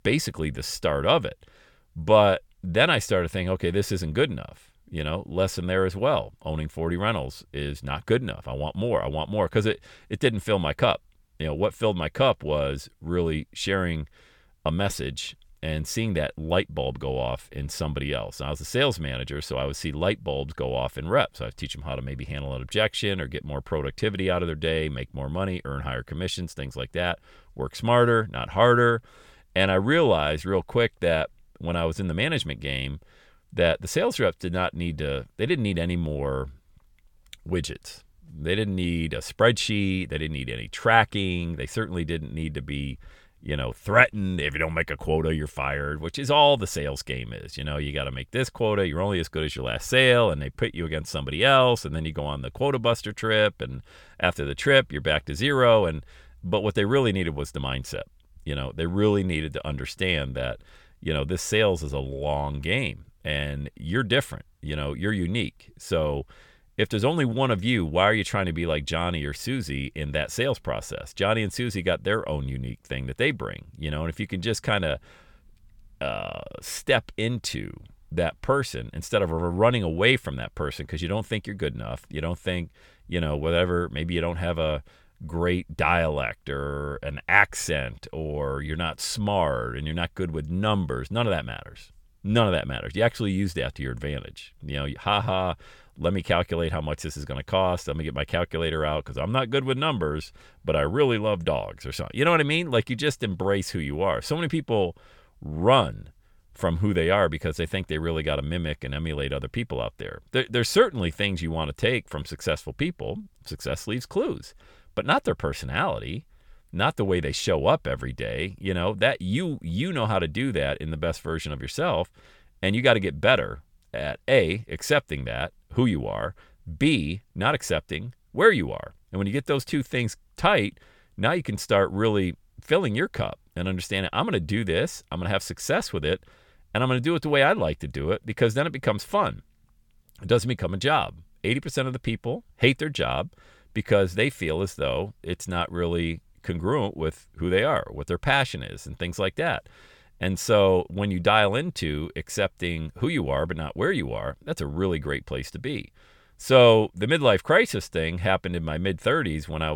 basically the start of it but then i started thinking okay this isn't good enough you know, lesson there as well. Owning 40 rentals is not good enough. I want more. I want more because it, it didn't fill my cup. You know, what filled my cup was really sharing a message and seeing that light bulb go off in somebody else. And I was a sales manager, so I would see light bulbs go off in reps. I would teach them how to maybe handle an objection or get more productivity out of their day, make more money, earn higher commissions, things like that, work smarter, not harder. And I realized real quick that when I was in the management game, that the sales reps did not need to, they didn't need any more widgets. They didn't need a spreadsheet. They didn't need any tracking. They certainly didn't need to be, you know, threatened. If you don't make a quota, you're fired, which is all the sales game is. You know, you got to make this quota. You're only as good as your last sale. And they put you against somebody else. And then you go on the quota buster trip. And after the trip, you're back to zero. And, but what they really needed was the mindset. You know, they really needed to understand that, you know, this sales is a long game. And you're different, you know, you're unique. So if there's only one of you, why are you trying to be like Johnny or Susie in that sales process? Johnny and Susie got their own unique thing that they bring, you know. And if you can just kind of uh, step into that person instead of running away from that person because you don't think you're good enough, you don't think, you know, whatever, maybe you don't have a great dialect or an accent or you're not smart and you're not good with numbers, none of that matters. None of that matters. You actually use that to your advantage. You know, haha, let me calculate how much this is going to cost. Let me get my calculator out because I'm not good with numbers, but I really love dogs or something. You know what I mean? Like you just embrace who you are. So many people run from who they are because they think they really got to mimic and emulate other people out there. there there's certainly things you want to take from successful people, success leaves clues, but not their personality not the way they show up every day, you know, that you you know how to do that in the best version of yourself and you got to get better at a, accepting that who you are, b, not accepting where you are. And when you get those two things tight, now you can start really filling your cup and understanding I'm going to do this, I'm going to have success with it, and I'm going to do it the way I like to do it because then it becomes fun. It doesn't become a job. 80% of the people hate their job because they feel as though it's not really congruent with who they are what their passion is and things like that and so when you dial into accepting who you are but not where you are that's a really great place to be so the midlife crisis thing happened in my mid 30s when i